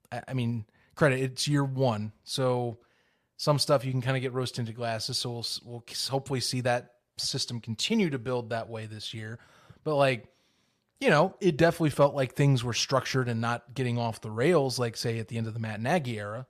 i, I mean credit it's year one so some stuff you can kind of get roasted into glasses. So we'll, we'll hopefully see that system continue to build that way this year. But, like, you know, it definitely felt like things were structured and not getting off the rails, like, say, at the end of the Matt Nagy era,